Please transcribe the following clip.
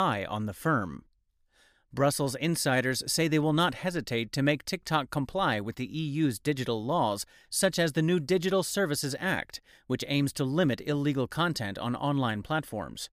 eye on the firm. Brussels insiders say they will not hesitate to make TikTok comply with the EU's digital laws, such as the new Digital Services Act, which aims to limit illegal content on online platforms.